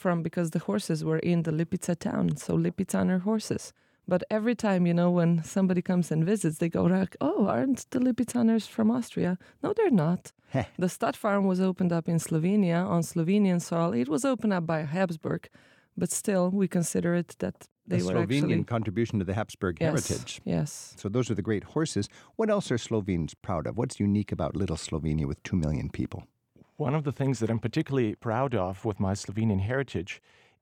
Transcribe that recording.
because the horses were in the Lipica town, so Lipizaner horses. But every time you know when somebody comes and visits, they go like, "Oh, aren't the Lipizaners from Austria?" No, they're not. the stud farm was opened up in Slovenia on Slovenian soil. It was opened up by Habsburg. But still, we consider it that they the Slovenian were Slovenian contribution to the Habsburg yes, heritage. Yes, So those are the great horses. What else are Slovenes proud of? What's unique about little Slovenia with two million people? One of the things that I'm particularly proud of with my Slovenian heritage